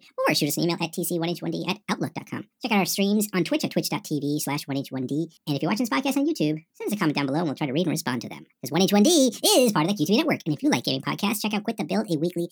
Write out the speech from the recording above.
or shoot us an email at TC1H1D at outlook.com. Check out our streams on Twitch at twitch.tv slash one h one D. And if you're watching this podcast on YouTube, send us a comment down below and we'll try to read and respond to them because 1h1d is part of the q2b network and if you like gaming podcasts check out quit the build a weekly